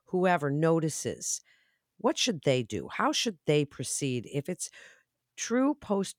whoever notices, what should they do? How should they proceed? If it's true